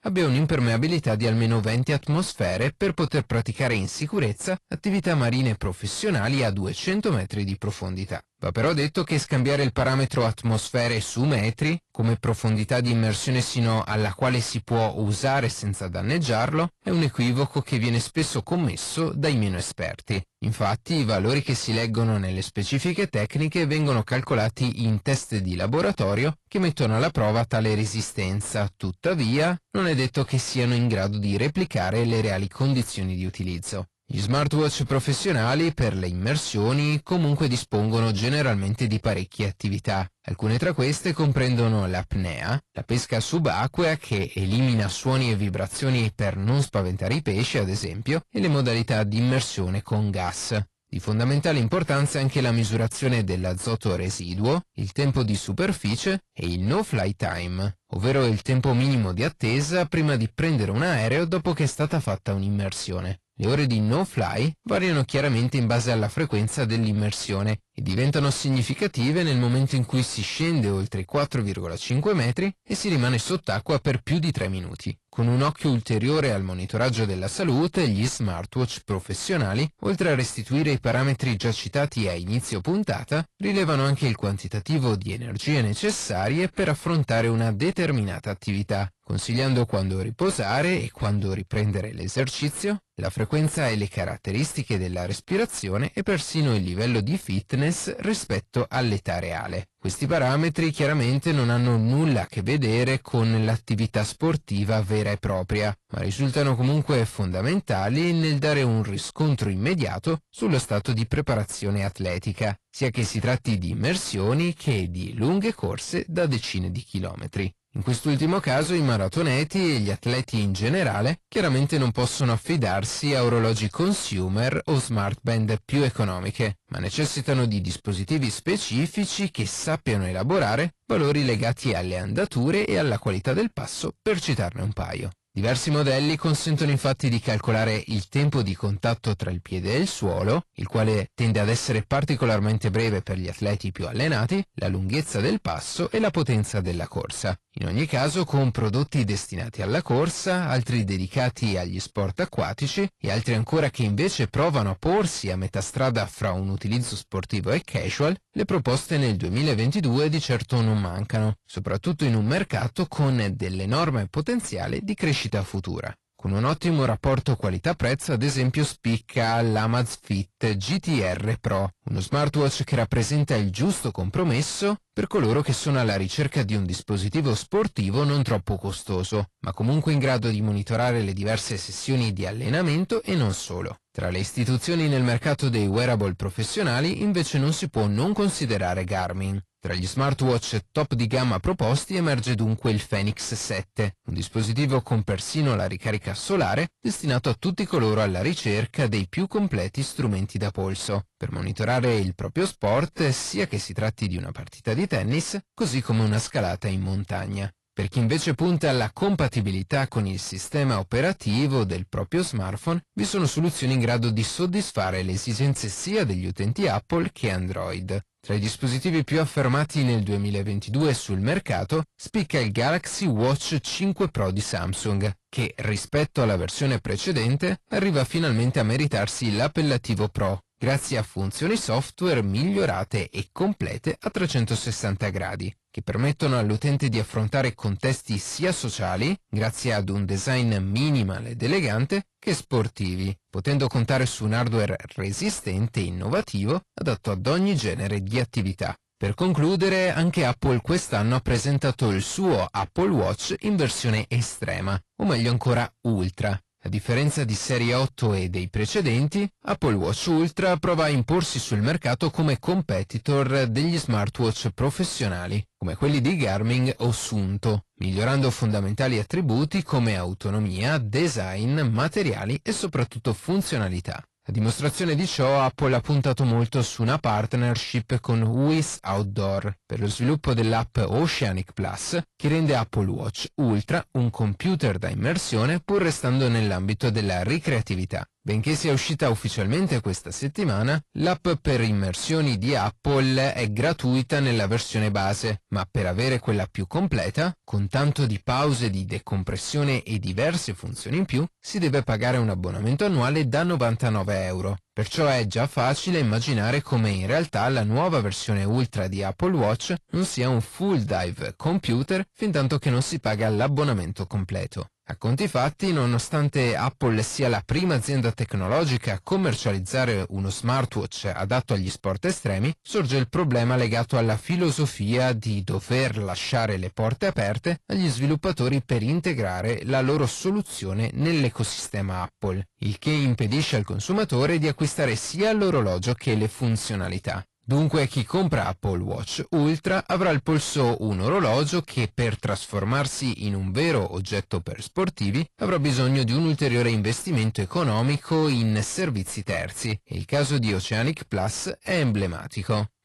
abbia un'impermeabilità di almeno 20 atmosfere per poter praticare in sicurezza attività marine professionali a 200 metri di profondità. Va però detto che scambiare il parametro atmosfere su metri, come profondità di immersione sino alla quale si può usare senza danneggiarlo, è un equivoco che viene spesso commesso dai meno esperti. Infatti, i valori che si leggono nelle specifiche tecniche vengono calcolati in test di laboratorio che mettono alla prova tale resistenza, tuttavia, non è detto che siano in grado di replicare le reali condizioni di utilizzo. Gli smartwatch professionali per le immersioni, comunque, dispongono generalmente di parecchie attività. Alcune tra queste comprendono l'apnea, la pesca subacquea che elimina suoni e vibrazioni per non spaventare i pesci, ad esempio, e le modalità di immersione con gas. Di fondamentale importanza anche la misurazione dell'azoto residuo, il tempo di superficie e il no-fly time, ovvero il tempo minimo di attesa prima di prendere un aereo dopo che è stata fatta un'immersione. Le ore di no fly variano chiaramente in base alla frequenza dell'immersione e diventano significative nel momento in cui si scende oltre i 4,5 metri e si rimane sott'acqua per più di 3 minuti. Con un occhio ulteriore al monitoraggio della salute, gli smartwatch professionali, oltre a restituire i parametri già citati a inizio puntata, rilevano anche il quantitativo di energie necessarie per affrontare una determinata attività. Consigliando quando riposare e quando riprendere l'esercizio, la frequenza e le caratteristiche della respirazione e persino il livello di fitness rispetto all'età reale. Questi parametri chiaramente non hanno nulla a che vedere con l'attività sportiva vera e propria, ma risultano comunque fondamentali nel dare un riscontro immediato sullo stato di preparazione atletica, sia che si tratti di immersioni che di lunghe corse da decine di chilometri. In quest'ultimo caso i maratoneti e gli atleti in generale chiaramente non possono affidarsi a orologi consumer o smartband più economiche, ma necessitano di dispositivi specifici che sappiano elaborare valori legati alle andature e alla qualità del passo, per citarne un paio. Diversi modelli consentono infatti di calcolare il tempo di contatto tra il piede e il suolo, il quale tende ad essere particolarmente breve per gli atleti più allenati, la lunghezza del passo e la potenza della corsa. In ogni caso con prodotti destinati alla corsa, altri dedicati agli sport acquatici e altri ancora che invece provano a porsi a metà strada fra un utilizzo sportivo e casual, le proposte nel 2022 di certo non mancano, soprattutto in un mercato con dell'enorme potenziale di crescita futura. Con un ottimo rapporto qualità-prezzo ad esempio spicca l'Amazfit. GTR Pro, uno smartwatch che rappresenta il giusto compromesso per coloro che sono alla ricerca di un dispositivo sportivo non troppo costoso, ma comunque in grado di monitorare le diverse sessioni di allenamento e non solo. Tra le istituzioni nel mercato dei wearable professionali, invece non si può non considerare Garmin. Tra gli smartwatch top di gamma proposti emerge dunque il Fenix 7, un dispositivo con persino la ricarica solare, destinato a tutti coloro alla ricerca dei più completi strumenti da polso per monitorare il proprio sport, sia che si tratti di una partita di tennis, così come una scalata in montagna. Per chi invece punta alla compatibilità con il sistema operativo del proprio smartphone, vi sono soluzioni in grado di soddisfare le esigenze sia degli utenti Apple che Android. Tra i dispositivi più affermati nel 2022 sul mercato spicca il Galaxy Watch 5 Pro di Samsung, che rispetto alla versione precedente arriva finalmente a meritarsi l'appellativo Pro, grazie a funzioni software migliorate e complete a 360 ⁇ che permettono all'utente di affrontare contesti sia sociali, grazie ad un design minimal ed elegante, che sportivi potendo contare su un hardware resistente e innovativo, adatto ad ogni genere di attività. Per concludere, anche Apple quest'anno ha presentato il suo Apple Watch in versione estrema, o meglio ancora ultra. A differenza di Serie 8 e dei precedenti, Apple Watch Ultra prova a imporsi sul mercato come competitor degli smartwatch professionali, come quelli di Garmin o Sunto, migliorando fondamentali attributi come autonomia, design, materiali e soprattutto funzionalità. A dimostrazione di ciò Apple ha puntato molto su una partnership con UIS Outdoor per lo sviluppo dell'app Oceanic Plus che rende Apple Watch ultra un computer da immersione pur restando nell'ambito della ricreatività. Benché sia uscita ufficialmente questa settimana, l'app per immersioni di Apple è gratuita nella versione base, ma per avere quella più completa, con tanto di pause di decompressione e diverse funzioni in più, si deve pagare un abbonamento annuale da 99 euro. Perciò è già facile immaginare come in realtà la nuova versione ultra di Apple Watch non sia un full dive computer fin tanto che non si paga l'abbonamento completo. A conti fatti, nonostante Apple sia la prima azienda tecnologica a commercializzare uno smartwatch adatto agli sport estremi, sorge il problema legato alla filosofia di dover lasciare le porte aperte agli sviluppatori per integrare la loro soluzione nell'ecosistema Apple, il che impedisce al consumatore di acquistare sia l'orologio che le funzionalità. Dunque chi compra Apple Watch Ultra avrà al polso un orologio che per trasformarsi in un vero oggetto per sportivi avrà bisogno di un ulteriore investimento economico in servizi terzi e il caso di Oceanic Plus è emblematico.